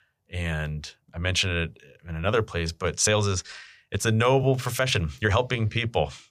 and I mentioned it in another place, but sales is it's a noble profession. You're helping people.